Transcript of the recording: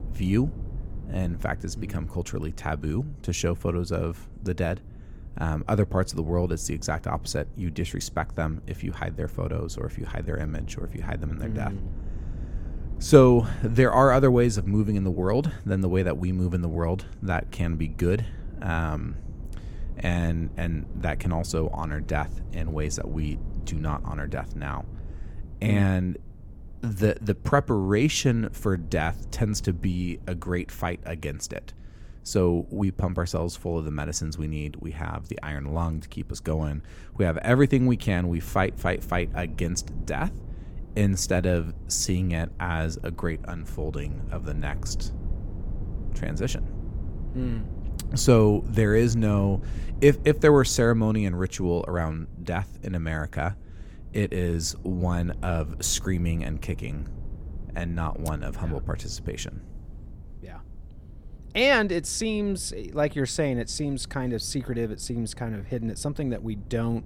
view and in fact it's become culturally taboo to show photos of the dead um, other parts of the world it's the exact opposite you disrespect them if you hide their photos or if you hide their image or if you hide them in their mm. death so there are other ways of moving in the world than the way that we move in the world that can be good um and and that can also honor death in ways that we do not honor death now and the the preparation for death tends to be a great fight against it so we pump ourselves full of the medicines we need we have the iron lung to keep us going we have everything we can we fight fight fight against death instead of seeing it as a great unfolding of the next transition hmm. So there is no if if there were ceremony and ritual around death in America, it is one of screaming and kicking and not one of humble yeah. participation. Yeah. And it seems like you're saying it seems kind of secretive, it seems kind of hidden, it's something that we don't